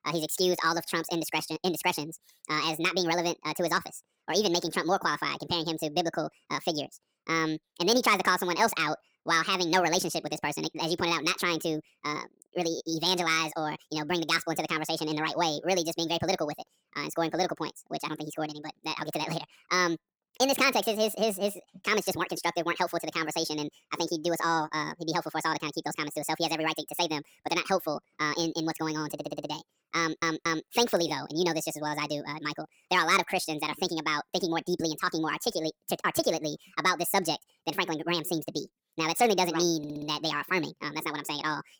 Uh, he's excused all of Trump's indiscretion, indiscretions uh, as not being relevant uh, to his office or even making Trump more qualified, comparing him to biblical uh, figures. Um, and then he tries to call someone else out. While having no relationship with this person, as you pointed out, not trying to uh, really evangelize or you know bring the gospel into the conversation in the right way, really just being very political with it uh, and scoring political points, which I don't think he scored any, but that I'll get to that later. Um, in this context, his his his his comments just weren't constructive, weren't helpful to the conversation, and. I think he'd do us all. Uh, he'd be helpful for us all to kind of keep those comments to himself. He has every right to to say them, but they're not helpful uh, in in what's going on today. Um, thankfully, though, and you know this just as well as I do, uh, Michael, there are a lot of Christians that are thinking about thinking more deeply and talking more articulately to, articulately about this subject than Franklin Graham seems to be now that certainly doesn't right. mean that they are affirming um, that's not what i'm saying at all